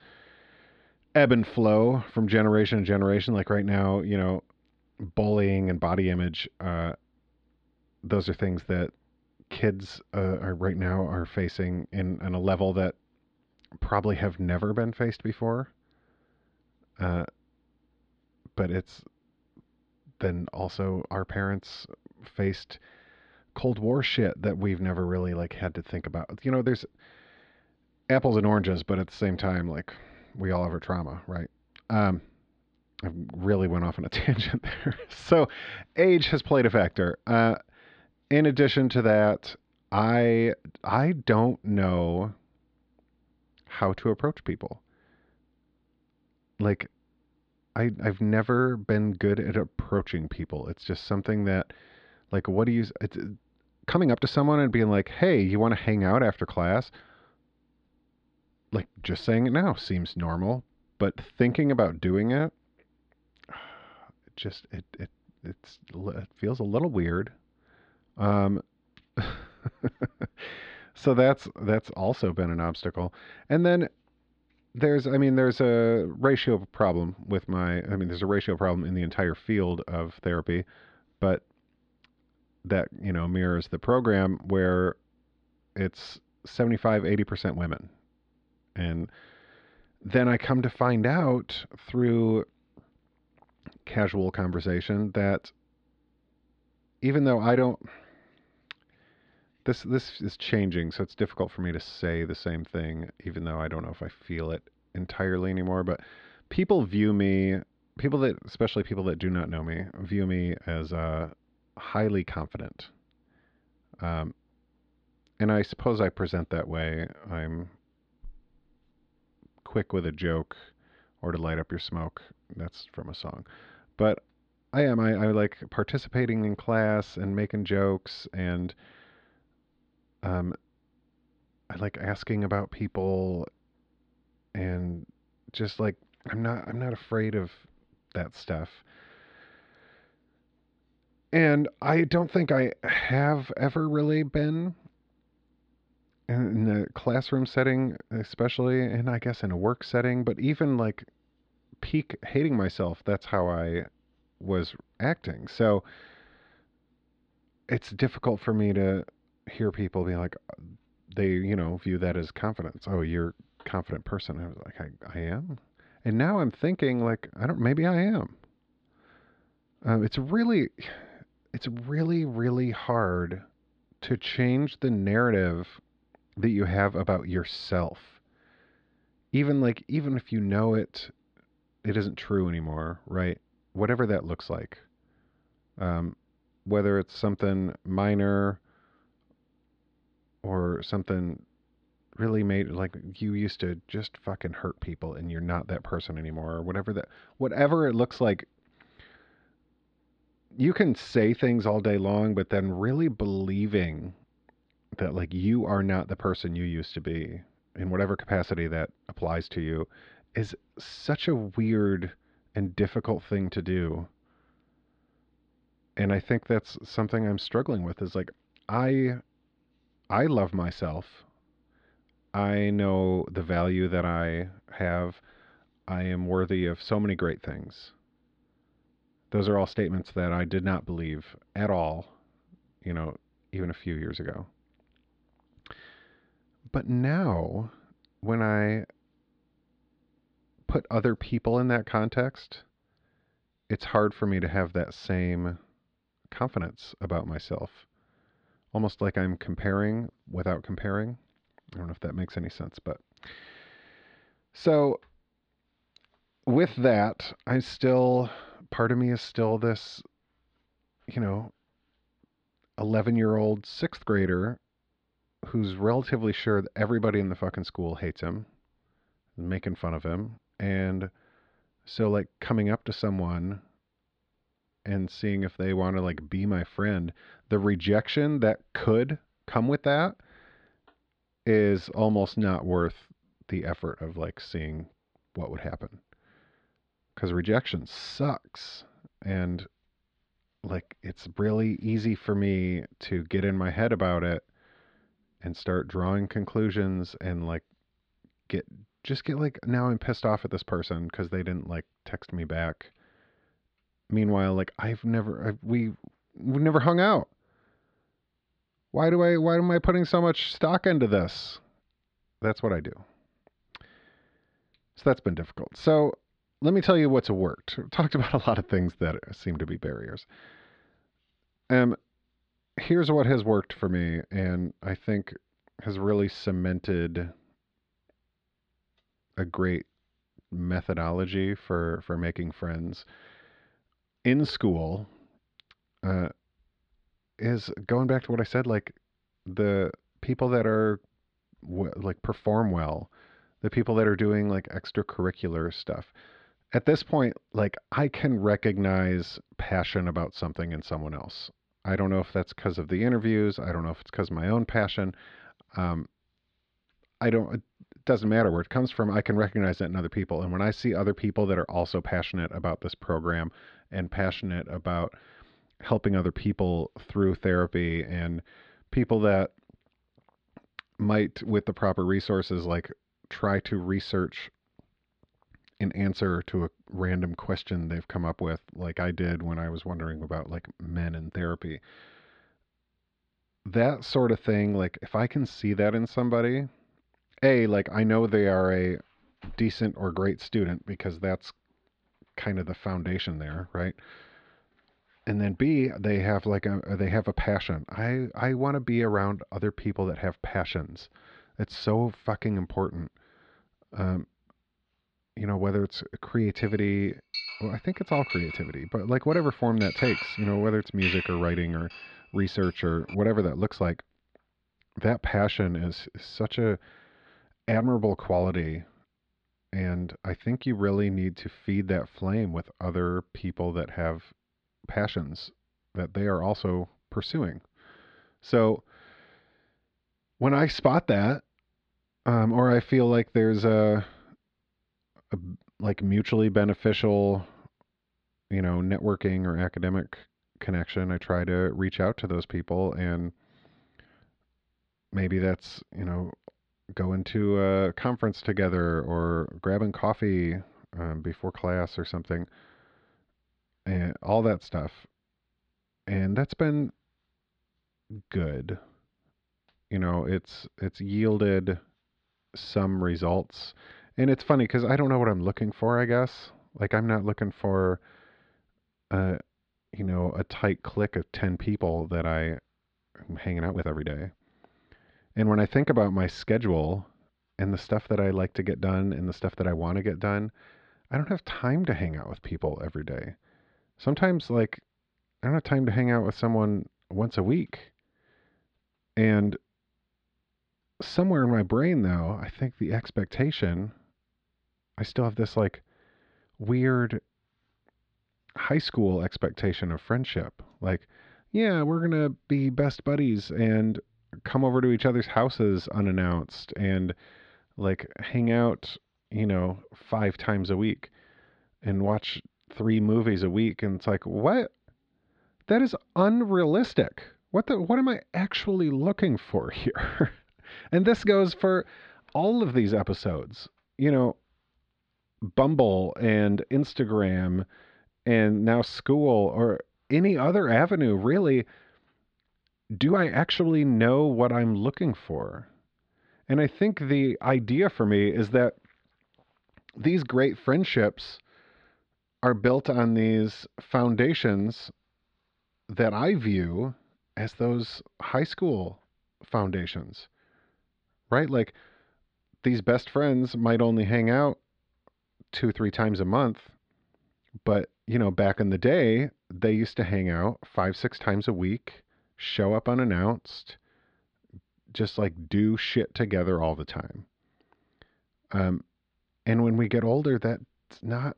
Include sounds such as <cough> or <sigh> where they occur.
Ebb and flow from generation to generation. Like right now, you know, bullying and body image, uh those are things that kids uh are right now are facing in on a level that probably have never been faced before. Uh but it's then also our parents faced cold war shit that we've never really like had to think about. You know, there's apples and oranges, but at the same time, like we all have our trauma, right? Um, I really went off on a tangent there. So, age has played a factor. Uh, in addition to that, I I don't know how to approach people. Like, I I've never been good at approaching people. It's just something that, like, what do you? It's coming up to someone and being like, "Hey, you want to hang out after class?" like just saying it now seems normal but thinking about doing it, it just it it it's it feels a little weird um <laughs> so that's that's also been an obstacle and then there's i mean there's a ratio problem with my i mean there's a ratio problem in the entire field of therapy but that you know mirrors the program where it's 75 80% women and then i come to find out through casual conversation that even though i don't this this is changing so it's difficult for me to say the same thing even though i don't know if i feel it entirely anymore but people view me people that especially people that do not know me view me as uh highly confident um and i suppose i present that way i'm with a joke or to light up your smoke that's from a song but i am I, I like participating in class and making jokes and um i like asking about people and just like i'm not i'm not afraid of that stuff and i don't think i have ever really been in the classroom setting especially and i guess in a work setting but even like peak hating myself that's how i was acting so it's difficult for me to hear people be like they you know view that as confidence oh you're a confident person i was like I, I am and now i'm thinking like i don't maybe i am um, it's really it's really really hard to change the narrative that you have about yourself even like even if you know it it isn't true anymore right whatever that looks like um whether it's something minor or something really made like you used to just fucking hurt people and you're not that person anymore or whatever that whatever it looks like you can say things all day long but then really believing that like you are not the person you used to be in whatever capacity that applies to you is such a weird and difficult thing to do and i think that's something i'm struggling with is like i i love myself i know the value that i have i am worthy of so many great things those are all statements that i did not believe at all you know even a few years ago but now when i put other people in that context it's hard for me to have that same confidence about myself almost like i'm comparing without comparing i don't know if that makes any sense but so with that i'm still part of me is still this you know 11 year old sixth grader who's relatively sure that everybody in the fucking school hates him and making fun of him and so like coming up to someone and seeing if they want to like be my friend, the rejection that could come with that is almost not worth the effort of like seeing what would happen because rejection sucks and like it's really easy for me to get in my head about it. And start drawing conclusions and like get just get like now I'm pissed off at this person because they didn't like text me back. Meanwhile, like I've never we I've, we never hung out. Why do I? Why am I putting so much stock into this? That's what I do. So that's been difficult. So let me tell you what's worked. We've talked about a lot of things that seem to be barriers. Um. Here's what has worked for me, and I think has really cemented a great methodology for, for making friends in school. Uh, is going back to what I said like the people that are like perform well, the people that are doing like extracurricular stuff. At this point, like I can recognize passion about something in someone else i don't know if that's because of the interviews i don't know if it's because of my own passion um, i don't it doesn't matter where it comes from i can recognize that in other people and when i see other people that are also passionate about this program and passionate about helping other people through therapy and people that might with the proper resources like try to research in answer to a random question they've come up with, like I did when I was wondering about like men in therapy. That sort of thing, like if I can see that in somebody, A, like I know they are a decent or great student because that's kind of the foundation there, right? And then B, they have like a they have a passion. I I want to be around other people that have passions. It's so fucking important. Um you know, whether it's creativity, well, I think it's all creativity, but like whatever form that takes, you know, whether it's music or writing or research or whatever that looks like, that passion is such a admirable quality. And I think you really need to feed that flame with other people that have passions that they are also pursuing. So when I spot that, um, or I feel like there's a like mutually beneficial, you know, networking or academic connection. I try to reach out to those people, and maybe that's you know, going to a conference together or grabbing coffee um, before class or something, and all that stuff. And that's been good. You know, it's it's yielded some results. And it's funny cuz I don't know what I'm looking for, I guess. Like I'm not looking for uh you know, a tight clique of 10 people that I'm hanging out with every day. And when I think about my schedule and the stuff that I like to get done and the stuff that I want to get done, I don't have time to hang out with people every day. Sometimes like I don't have time to hang out with someone once a week. And Somewhere in my brain though, I think the expectation I still have this like weird high school expectation of friendship. Like, yeah, we're going to be best buddies and come over to each other's houses unannounced and like hang out, you know, 5 times a week and watch 3 movies a week and it's like, what? That is unrealistic. What the what am I actually looking for here? <laughs> And this goes for all of these episodes, you know, Bumble and Instagram and now school or any other avenue, really. Do I actually know what I'm looking for? And I think the idea for me is that these great friendships are built on these foundations that I view as those high school foundations right like these best friends might only hang out 2 3 times a month but you know back in the day they used to hang out 5 6 times a week show up unannounced just like do shit together all the time um and when we get older that's not